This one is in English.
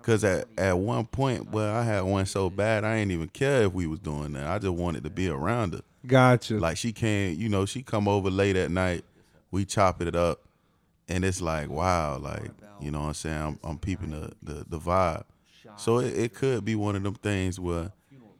at, at one point, well, I had one so bad, I didn't even care if we was doing that. I just wanted to be around her. Gotcha. Like she can't, you know, she come over late at night. We chopped it up, and it's like wow, like you know, what I'm saying I'm, I'm peeping the, the the vibe. So it, it could be one of them things where